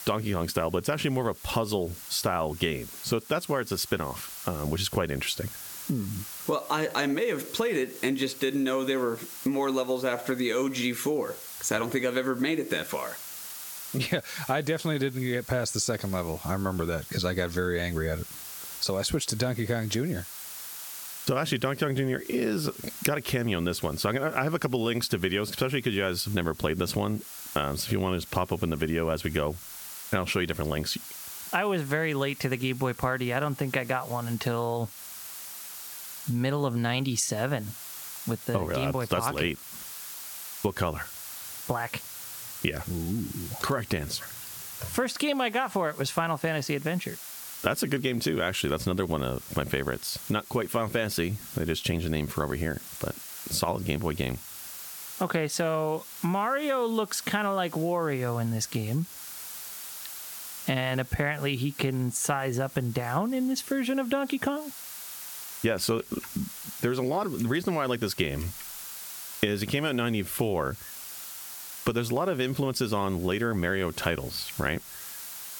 Donkey Kong style, but it's actually more of a puzzle style game, so that's why it's a spin-off um, which is quite interesting. Hmm. well I, I may have played it and just didn't know there were more levels after the OG4 because I don't think I've ever made it that far. Yeah, I definitely didn't get past the second level. I remember that because I got very angry at it. So I switched to Donkey Kong Jr. So, actually, Donkey Kong Jr. is got a cameo in this one. So, I'm gonna, I have a couple of links to videos, especially because you guys have never played this one. Um, so, if you want to just pop in the video as we go, and I'll show you different links. I was very late to the Game Boy Party. I don't think I got one until middle of 97 with the oh, Game yeah, Boy Pocket. that's Talk. late. What color? Black. Yeah. Ooh. Correct answer. First game I got for it was Final Fantasy Adventure. That's a good game, too, actually. That's another one of my favorites. Not quite Final Fantasy. They just changed the name for over here, but solid Game Boy game. Okay, so Mario looks kind of like Wario in this game. And apparently he can size up and down in this version of Donkey Kong? Yeah, so there's a lot of. The reason why I like this game is it came out in '94, but there's a lot of influences on later Mario titles, right?